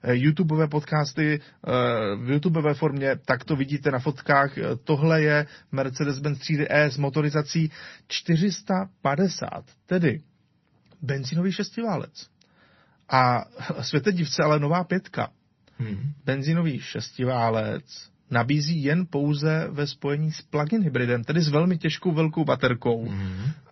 YouTubeové podcasty v YouTube formě, tak to vidíte na fotkách. Tohle je Mercedes Benz 3E s motorizací 450, tedy benzinový šestiválec. A dívce, ale nová pětka. Hmm. Benzinový šestiválec nabízí jen pouze ve spojení s plug-in hybridem, tedy s velmi těžkou velkou baterkou